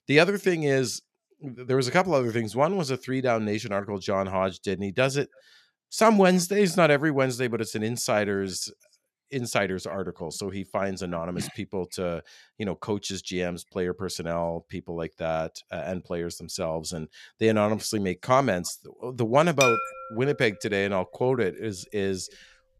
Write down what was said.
The other thing is there was a couple other things. One was a three down nation article John Hodge did, and he does it some Wednesdays, not every Wednesday, but it's an insider's. Insiders article, so he finds anonymous people to, you know, coaches, GMs, player personnel, people like that, uh, and players themselves and they anonymously make comments. The, the one about Winnipeg today and I'll quote it is, is